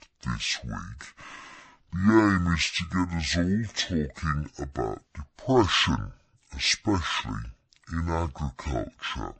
this week. The aim is to get us all talking about depression, especially in agriculture.